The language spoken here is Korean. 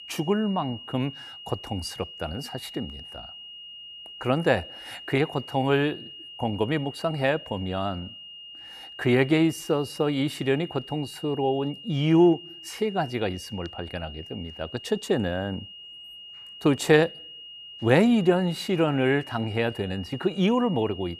죽을 만큼 고통스럽다는 사실입니다. 그런데 그의 고통을 곰곰이 묵상해 보면 그에게 있어서 이 시련이 고통스러운 이유 세 가지가 있음을 발견하게 됩니다. 그 첫째는 도대체 왜 이런 시련을 당해야 되는지 그 이유를 모르고